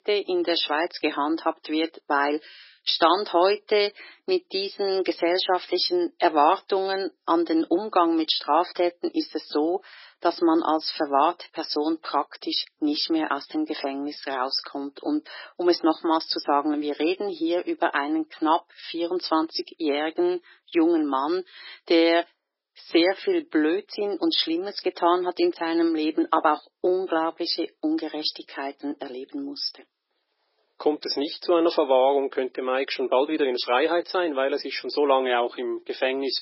in der Schweiz gehandhabt wird, weil Stand heute mit diesen gesellschaftlichen Erwartungen an den Umgang mit Straftäten ist es so, dass man als verwahrte Person praktisch nicht mehr aus dem Gefängnis rauskommt. Und um es nochmals zu sagen, wir reden hier über einen knapp 24-jährigen jungen Mann, der sehr viel Blödsinn und Schlimmes getan hat in seinem Leben, aber auch unglaubliche Ungerechtigkeiten erleben musste. Kommt es nicht zu einer Verwahrung, könnte Mike schon bald wieder in Freiheit sein, weil er sich schon so lange auch im Gefängnis